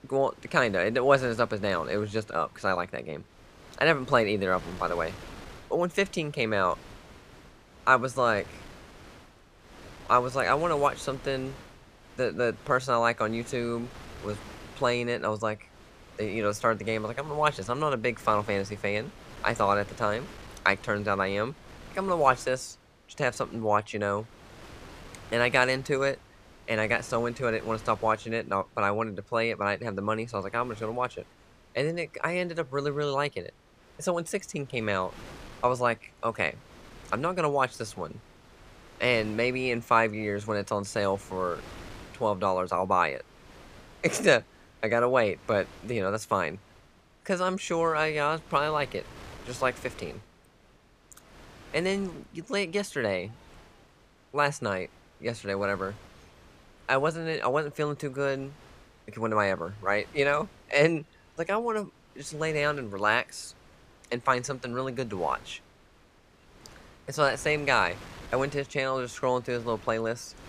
well, kind of, it wasn't as up as down, it was just up, because I like that game, I never played either of them, by the way, but when 15 came out, I was, like, I was, like, I want to watch something that the person I like on YouTube was playing it, and I was, like, you know, started the game, I was, like, I'm gonna watch this, I'm not a big Final Fantasy fan, I thought at the time, I turns out I am. Like I'm gonna watch this just have something to watch, you know. And I got into it, and I got so into it, I didn't want to stop watching it. And I, but I wanted to play it, but I didn't have the money, so I was like, oh, I'm just gonna watch it. And then it, I ended up really, really liking it. And so when 16 came out, I was like, okay, I'm not gonna watch this one. And maybe in five years when it's on sale for twelve dollars, I'll buy it. I gotta wait, but you know that's fine, because I'm sure I I'll probably like it just like 15 and then late yesterday last night yesterday whatever i wasn't i wasn't feeling too good like, okay, when am i ever right you know and like i want to just lay down and relax and find something really good to watch and so that same guy i went to his channel just scrolling through his little playlist